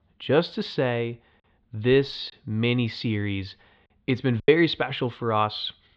just to say this mini series, it's been very special for us.